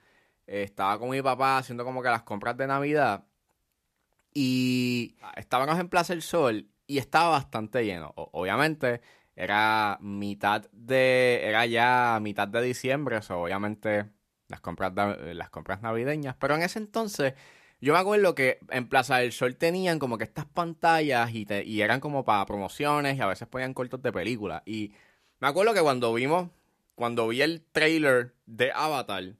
eh, estaba con mi papá haciendo como que las compras de navidad y estábamos en plaza del sol y estaba bastante lleno obviamente era mitad de era ya mitad de diciembre eso obviamente las compras de, las compras navideñas pero en ese entonces yo me acuerdo que en Plaza del Sol tenían como que estas pantallas y, te, y eran como para promociones y a veces ponían cortos de película. Y me acuerdo que cuando vimos, cuando vi el trailer de Avatar,